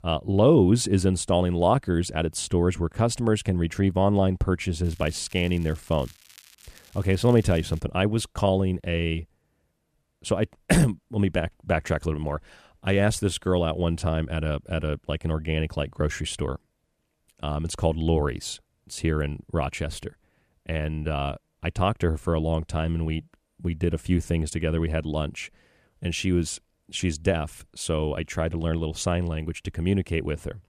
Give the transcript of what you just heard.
Uh, Lowe's is installing lockers at its stores where customers can retrieve online purchases by scanning their phone. Okay, so let me tell you something. I was calling a so I let me back backtrack a little bit more. I asked this girl out one time at a at a like an organic like grocery store. Um, it's called Lori's here in Rochester. And uh, I talked to her for a long time and we we did a few things together. We had lunch and she was she's deaf, so I tried to learn a little sign language to communicate with her.